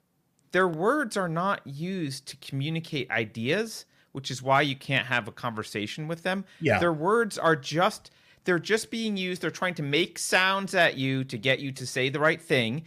Their words are not used to communicate ideas which is why you can't have a conversation with them yeah their words are just they're just being used they're trying to make sounds at you to get you to say the right thing